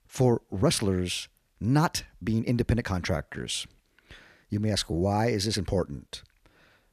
For wrestlers not being independent contractors. You may ask, why is this important?